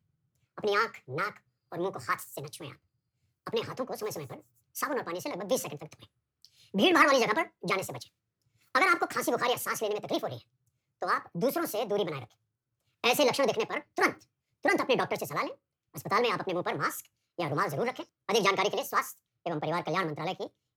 अपनी आंख नाक और मुंह को हाथ से न छुए आप अपने हाथों को समय समय पर साबुन और पानी से लगभग 20 सेकंड तक धोए भीड़ भाड़ वाली जगह पर जाने से बचे अगर आपको खांसी बुखार या सांस लेने में तकलीफ हो रही है तो आप दूसरों से दूरी बनाए रखें ऐसे लक्षण देखने पर तुरंत तुरंत अपने डॉक्टर से सलाह लें अस्पताल में आप अपने मुंह पर मास्क या रूमाल जरूर रखें अधिक जानकारी के लिए स्वास्थ्य एवं परिवार कल्याण मंत्रालय की